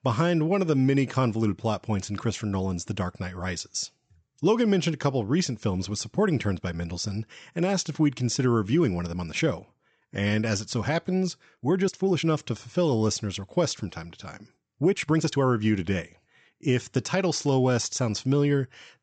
behind one of the many convoluted plot points in Christopher Nolan's The Dark Knight Rises. Logan mentioned a couple of recent films with supporting turns by Mendelssohn and asked if we'd consider reviewing one of them on the show. And as it so happens, we're just foolish enough to fulfill a listener's request from time to time. Which brings us to our review today. If the title Slow West sounds familiar,